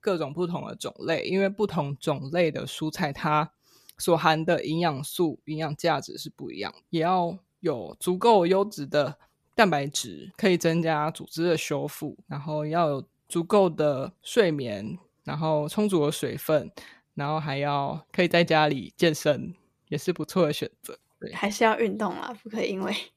各种不同的种类，因为不同种类的蔬菜它所含的营养素、营养价值是不一样。也要有足够优质的。蛋白质可以增加组织的修复，然后要有足够的睡眠，然后充足的水分，然后还要可以在家里健身，也是不错的选择。还是要运动啊，不可以因为